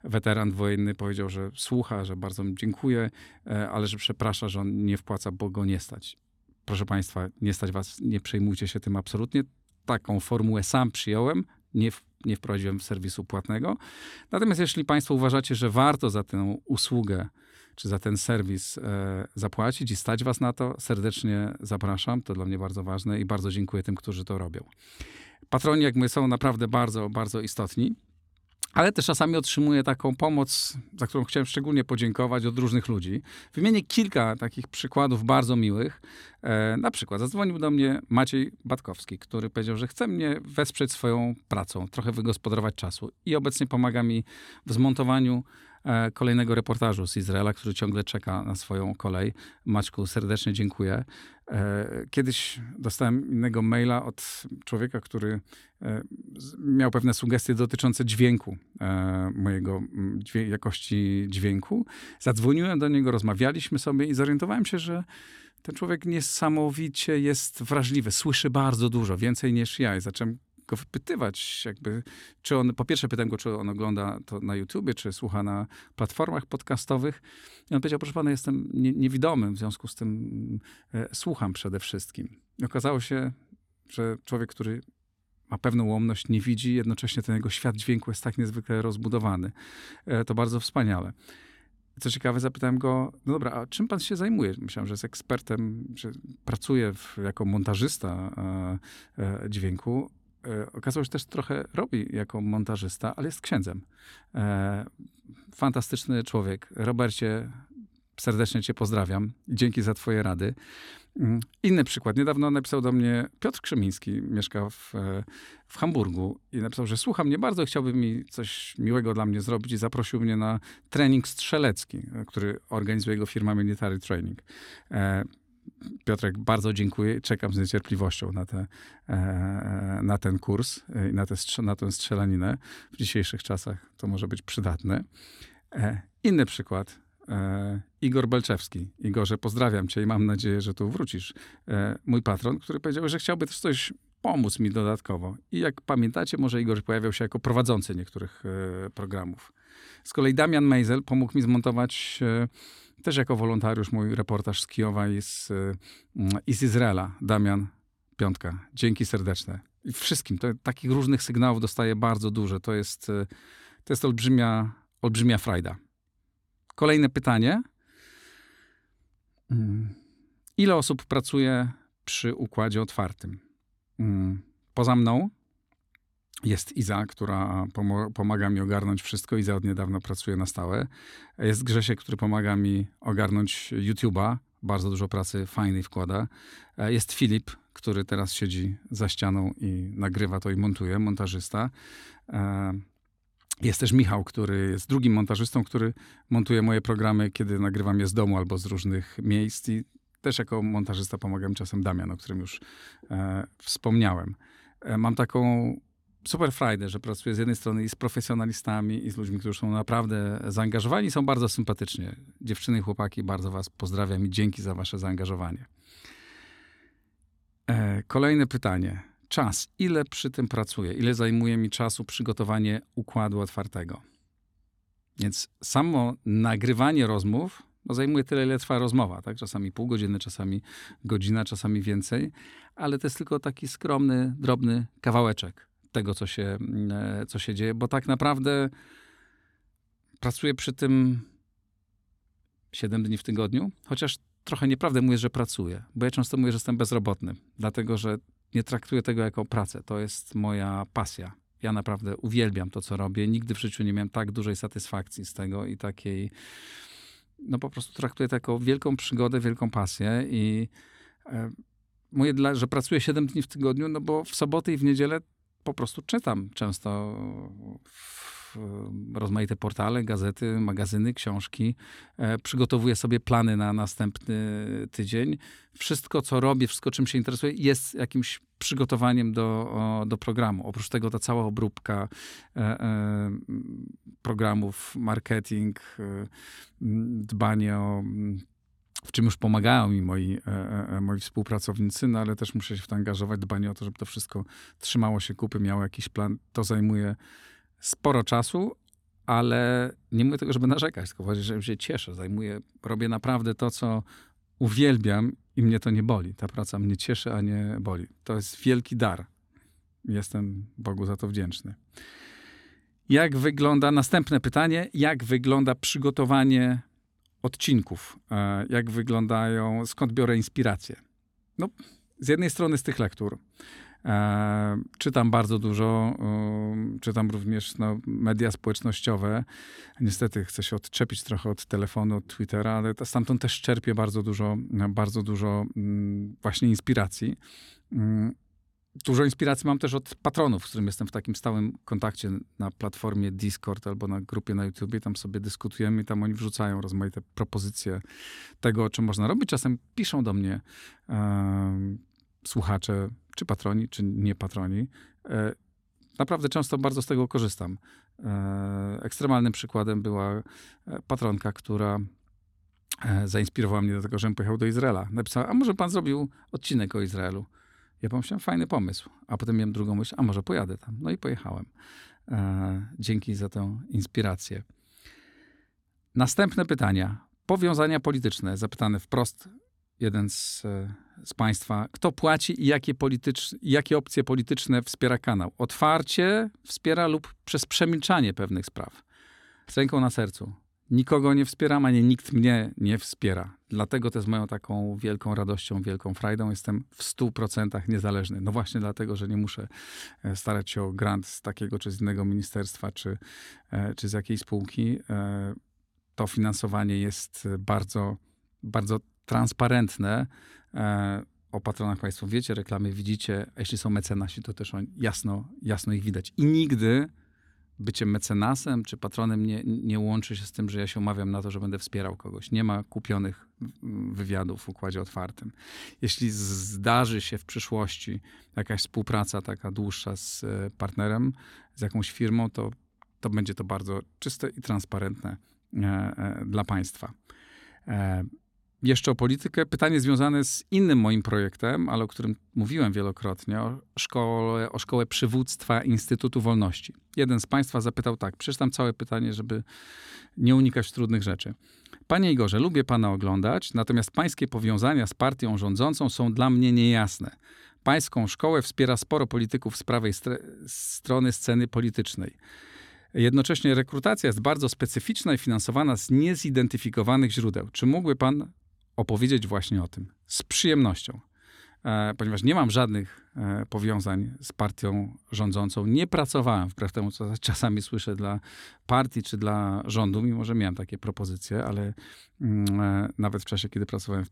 weteran wojny, Powiedział, że słucha, że bardzo mi dziękuję, ale że przeprasza, że on nie wpłaca, bo go nie stać. Proszę państwa, nie stać was, nie przejmujcie się tym absolutnie. Taką formułę sam przyjąłem. Nie, w- nie wprowadziłem w serwisu płatnego. Natomiast jeśli państwo uważacie, że warto za tę usługę czy za ten serwis e, zapłacić i stać Was na to, serdecznie zapraszam. To dla mnie bardzo ważne i bardzo dziękuję tym, którzy to robią. Patroni, jak my, są naprawdę bardzo, bardzo istotni, ale też czasami otrzymuję taką pomoc, za którą chciałem szczególnie podziękować od różnych ludzi. Wymienię kilka takich przykładów bardzo miłych. E, na przykład zadzwonił do mnie Maciej Batkowski, który powiedział, że chce mnie wesprzeć swoją pracą, trochę wygospodarować czasu i obecnie pomaga mi w zmontowaniu. Kolejnego reportażu z Izraela, który ciągle czeka na swoją kolej. Maćku, serdecznie dziękuję. Kiedyś dostałem innego maila od człowieka, który miał pewne sugestie dotyczące dźwięku. Mojego jakości dźwięku. Zadzwoniłem do niego, rozmawialiśmy sobie i zorientowałem się, że ten człowiek niesamowicie jest wrażliwy. Słyszy bardzo dużo, więcej niż ja i go wypytywać, jakby, czy on po pierwsze pytam go, czy on ogląda to na YouTube, czy słucha na platformach podcastowych. I on powiedział, proszę pana, jestem nie, niewidomym, W związku z tym e, słucham przede wszystkim. I okazało się, że człowiek, który ma pewną łomność, nie widzi, jednocześnie ten jego świat dźwięku jest tak niezwykle rozbudowany. E, to bardzo wspaniale. Co ciekawe, zapytałem go, no dobra, a czym pan się zajmuje? Myślałem, że jest ekspertem, że pracuje w, jako montażysta e, e, dźwięku. Okazało się, że też trochę robi jako montażysta, ale jest księdzem. E, fantastyczny człowiek. Robercie, serdecznie Cię pozdrawiam. Dzięki za Twoje rady. Inny przykład. Niedawno napisał do mnie Piotr Krzymiński, mieszka w, w Hamburgu. I napisał, że słucham, nie bardzo chciałby mi coś miłego dla mnie zrobić. I zaprosił mnie na trening strzelecki, który organizuje jego firma Military Training. E, Piotrek, bardzo dziękuję. Czekam z niecierpliwością na, te, na ten kurs i na tę strzelaninę. W dzisiejszych czasach to może być przydatne. Inny przykład. Igor Belczewski. Igorze, pozdrawiam cię i mam nadzieję, że tu wrócisz. Mój patron, który powiedział, że chciałby coś pomóc mi dodatkowo. I jak pamiętacie, może Igor pojawiał się jako prowadzący niektórych programów. Z kolei Damian Mejzel pomógł mi zmontować. Też jako wolontariusz mój reportaż z Kijowa i z, y, y, z Izraela. Damian Piątka. Dzięki serdeczne. i Wszystkim. To, takich różnych sygnałów dostaje bardzo dużo. To jest, y, to jest olbrzymia, olbrzymia frajda. Kolejne pytanie. Ile osób pracuje przy układzie otwartym? Y, poza mną? Jest Iza, która pomo- pomaga mi ogarnąć wszystko i za od niedawno pracuje na stałe. Jest Grzesie, który pomaga mi ogarnąć YouTube'a. Bardzo dużo pracy fajnej wkłada. Jest Filip, który teraz siedzi za ścianą i nagrywa to i montuje, montażysta. Jest też Michał, który jest drugim montażystą, który montuje moje programy, kiedy nagrywam je z domu albo z różnych miejsc. I też jako montażysta pomagam czasem Damian, o którym już wspomniałem. Mam taką. Super frajdę, że pracuję z jednej strony i z profesjonalistami, i z ludźmi, którzy są naprawdę zaangażowani są bardzo sympatyczni. Dziewczyny i chłopaki, bardzo was pozdrawiam i dzięki za wasze zaangażowanie. E, kolejne pytanie. Czas. Ile przy tym pracuję? Ile zajmuje mi czasu przygotowanie układu otwartego? Więc samo nagrywanie rozmów bo zajmuje tyle, ile trwa rozmowa. Tak? Czasami pół godziny, czasami godzina, czasami więcej. Ale to jest tylko taki skromny, drobny kawałeczek. Tego, co się, co się dzieje, bo tak naprawdę pracuję przy tym 7 dni w tygodniu, chociaż trochę nieprawdę mówię, że pracuję, bo ja często mówię, że jestem bezrobotny, dlatego że nie traktuję tego jako pracę. To jest moja pasja. Ja naprawdę uwielbiam to, co robię. Nigdy w życiu nie miałem tak dużej satysfakcji z tego i takiej. No po prostu traktuję to jako wielką przygodę, wielką pasję. I mówię, że pracuję 7 dni w tygodniu, no bo w soboty i w niedzielę po prostu czytam często w, w, rozmaite portale, gazety, magazyny, książki, e, przygotowuję sobie plany na następny tydzień. Wszystko, co robię, wszystko czym się interesuje, jest jakimś przygotowaniem do, o, do programu. Oprócz tego ta cała obróbka e, e, programów, marketing, e, dbanie o w czym już pomagają mi moi, e, e, moi współpracownicy, no ale też muszę się w to angażować, dbanie o to, żeby to wszystko trzymało się kupy, miało jakiś plan. To zajmuje sporo czasu, ale nie mówię tego, żeby narzekać, tylko właśnie, że się cieszę, Zajmuję, robię naprawdę to, co uwielbiam i mnie to nie boli. Ta praca mnie cieszy, a nie boli. To jest wielki dar. Jestem Bogu za to wdzięczny. Jak wygląda, następne pytanie, jak wygląda przygotowanie? Odcinków, jak wyglądają, skąd biorę inspiracje. No, z jednej strony, z tych lektur. E, czytam bardzo dużo, y, czytam również no, media społecznościowe. Niestety chcę się odczepić trochę od telefonu, od Twittera, ale to, stamtąd też czerpię bardzo dużo, bardzo dużo y, właśnie inspiracji. Y, Dużo inspiracji mam też od patronów, z którymi jestem w takim stałym kontakcie na platformie Discord albo na grupie na YouTube. Tam sobie dyskutujemy i tam oni wrzucają rozmaite propozycje tego, co można robić. Czasem piszą do mnie e, słuchacze, czy patroni, czy nie patroni. E, naprawdę często bardzo z tego korzystam. E, ekstremalnym przykładem była patronka, która e, zainspirowała mnie do tego, żem pojechał do Izraela. Napisała: A może pan zrobił odcinek o Izraelu. Ja pomyślałem, fajny pomysł. A potem miałem drugą myśl, a może pojadę tam. No i pojechałem. E, dzięki za tę inspirację. Następne pytania. Powiązania polityczne. Zapytany wprost jeden z, z Państwa: kto płaci i jakie, politycz, jakie opcje polityczne wspiera kanał? Otwarcie, wspiera, lub przez przemilczanie pewnych spraw? Z ręką na sercu. Nikogo nie wspieram, ani nikt mnie nie wspiera. Dlatego też, moją taką wielką radością, wielką frajdą, jestem w procentach niezależny. No właśnie dlatego, że nie muszę starać się o grant z takiego czy z innego ministerstwa czy, czy z jakiejś spółki. To finansowanie jest bardzo, bardzo transparentne. O patronach Państwo wiecie, reklamy widzicie. Jeśli są mecenasi, to też jasno, jasno ich widać. I nigdy. Bycie mecenasem czy patronem nie, nie łączy się z tym, że ja się umawiam na to, że będę wspierał kogoś. Nie ma kupionych wywiadów w układzie otwartym. Jeśli zdarzy się w przyszłości jakaś współpraca taka dłuższa z partnerem, z jakąś firmą, to, to będzie to bardzo czyste i transparentne dla Państwa. Jeszcze o politykę. Pytanie związane z innym moim projektem, ale o którym mówiłem wielokrotnie, o, szkole, o szkołę przywództwa Instytutu Wolności. Jeden z państwa zapytał tak, przeczytam całe pytanie, żeby nie unikać trudnych rzeczy. Panie Igorze, lubię pana oglądać, natomiast pańskie powiązania z partią rządzącą są dla mnie niejasne. Pańską szkołę wspiera sporo polityków z prawej stre- z strony sceny politycznej. Jednocześnie rekrutacja jest bardzo specyficzna i finansowana z niezidentyfikowanych źródeł. Czy mógłby pan. Opowiedzieć właśnie o tym z przyjemnością, e, ponieważ nie mam żadnych e, powiązań z partią rządzącą. Nie pracowałem, wbrew temu, co czasami słyszę, dla partii czy dla rządu, mimo że miałem takie propozycje, ale mm, nawet w czasie, kiedy pracowałem w